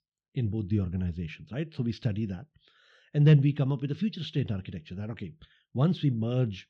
in both the organizations, right? So we study that. And then we come up with a future state architecture that, okay, once we merge